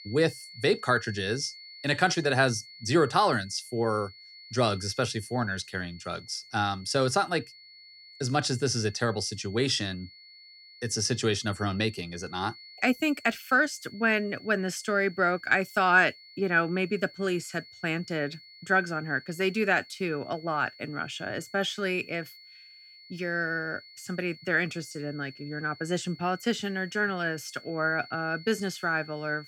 with vape cartridges in a country that has zero tolerance for drugs especially foreigners carrying drugs um, so it's not like as much as this is a terrible situation it's a situation of her own making is it not i think at first when when the story broke i thought you know maybe the police had planted drugs on her because they do that too a lot in russia especially if you're somebody they're interested in, like you're an opposition politician or journalist or a business rival or